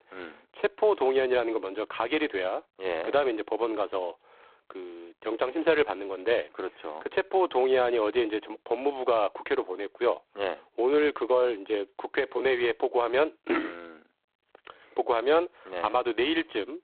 체포 동의안이라는 걸 먼저 가결이 돼야 예. 그다음에 이제 법원 가서 그 영장 심사를 받는 건데 그렇 그 체포 동의안이 어제 이제 법무부가 국회로 보냈고요. 예. 오늘 그걸 이제 국회 본회위에 보고하면 음. 보고하면 예. 아마도 내일쯤